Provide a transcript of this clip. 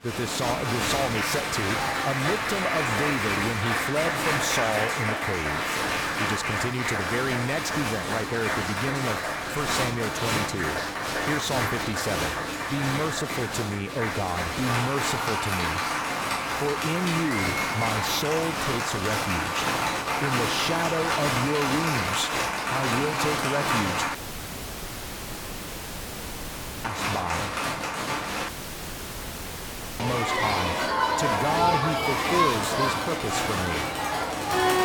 that this psalm, this psalm is set to. A mictum of David when he fled from Saul in the cave. We just continue to the very next event right there at the beginning of 1 Samuel 22. Here's Psalm 57. Be merciful to me, O God, be merciful to me. For in you my soul takes refuge. In the shadow of your wings I will take refuge pass by. God Most High, to God who fulfills his purpose for me.